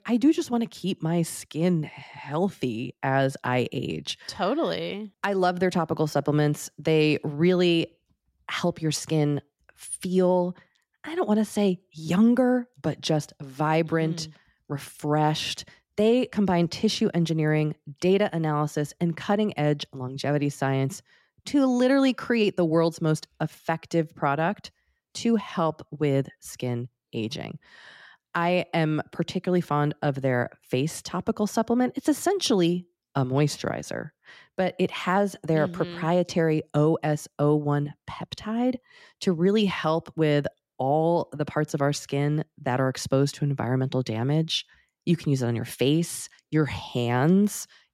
I do just want to keep my skin healthy as I age. Totally. I love their topical supplements. They really help your skin feel, I don't want to say younger, but just vibrant, mm. refreshed. They combine tissue engineering, data analysis, and cutting edge longevity science to literally create the world's most effective product. To help with skin aging, I am particularly fond of their face topical supplement. It's essentially a moisturizer, but it has their mm-hmm. proprietary OS01 peptide to really help with all the parts of our skin that are exposed to environmental damage. You can use it on your face, your hands,